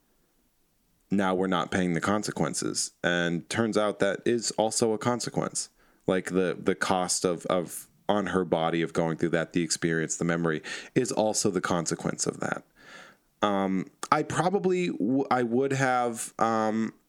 now we're not paying the consequences." And turns out that is also a consequence, like the the cost of, of on her body of going through that, the experience, the memory is also the consequence of that. Um I probably w- I would have, um,